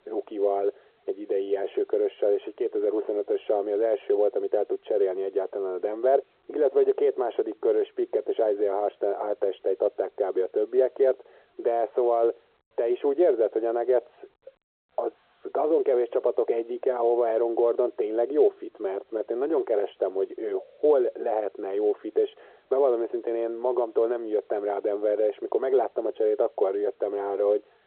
rukival, egy idei első körössel, és egy 2025-össel, ami az első volt, amit el tud cserélni egyáltalán a Denver, illetve hogy a két második körös picket és Isaiah Hartestejt Hustá- Hustá- Hustá- adták kb. a többiekért, de szóval te is úgy érzed, hogy a Negetsz az azon kevés csapatok egyike, ahova Aaron Gordon tényleg jó fit, mert, mert én nagyon kerestem, hogy ő hol lehetne jó fit, és mert valami szintén én magamtól nem jöttem rá Denverre, és mikor megláttam a cserét, akkor jöttem rá hogy